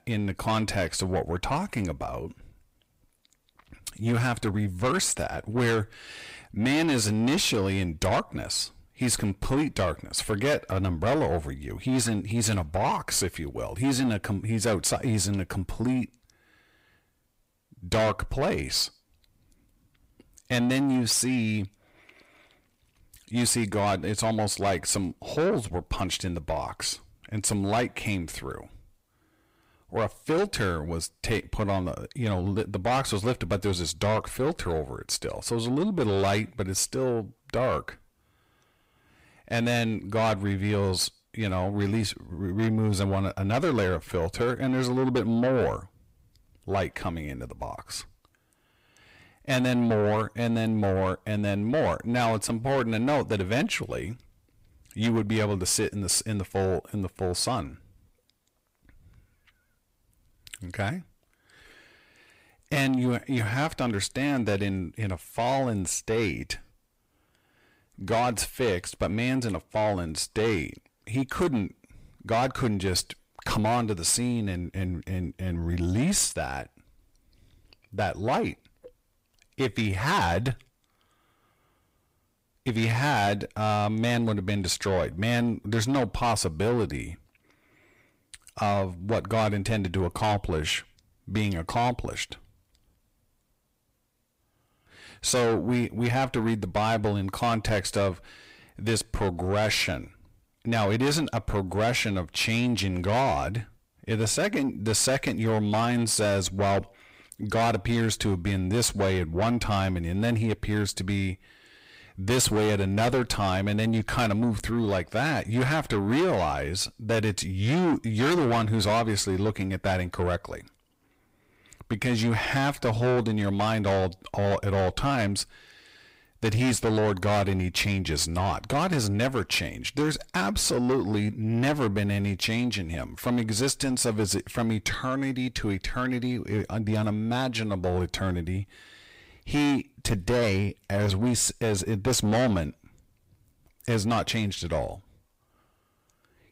in the context of what we're talking about, you have to reverse that where. Man is initially in darkness. He's complete darkness. Forget an umbrella over you. He's in, he's in a box, if you will. He's, in a, he's outside. He's in a complete dark place. And then you see, you see, God, it's almost like some holes were punched in the box, and some light came through. Or a filter was take, put on the, you know, the box was lifted, but there's this dark filter over it still. So it's a little bit of light, but it's still dark. And then God reveals, you know, release re- removes one, another layer of filter, and there's a little bit more light coming into the box. And then more, and then more, and then more. Now it's important to note that eventually, you would be able to sit in the, in the full in the full sun. Okay and you you have to understand that in in a fallen state, God's fixed, but man's in a fallen state. He couldn't God couldn't just come onto the scene and and and, and release that that light. If he had, if he had, uh, man would have been destroyed. man there's no possibility of what God intended to accomplish being accomplished. So we we have to read the Bible in context of this progression. Now it isn't a progression of change in God. The second the second your mind says, well, God appears to have been this way at one time and, and then he appears to be this way at another time and then you kind of move through like that, you have to realize that it's you, you're the one who's obviously looking at that incorrectly. Because you have to hold in your mind all all at all times that he's the Lord God and he changes not. God has never changed. There's absolutely never been any change in him. From existence of his from eternity to eternity, the unimaginable eternity, he Today, as we as at this moment, has not changed at all.